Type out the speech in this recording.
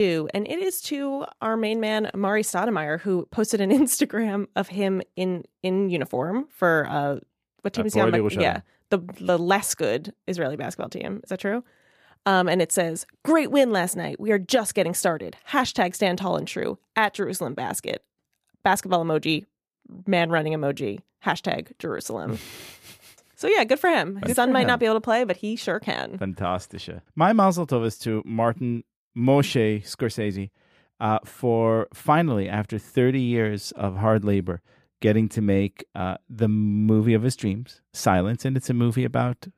And it is to our main man Mari Sotomayor, who posted an Instagram of him in in uniform for uh what team at is Yama- yeah, the the less good Israeli basketball team. Is that true? Um and it says, Great win last night. We are just getting started. Hashtag stand tall and true at Jerusalem Basket. Basketball emoji, man running emoji, hashtag Jerusalem. So, yeah, good for him. Good his for son him. might not be able to play, but he sure can. Fantastica. My mazel Tov is to Martin Moshe Scorsese uh, for finally, after 30 years of hard labor, getting to make uh, the movie of his dreams, Silence. And it's a movie about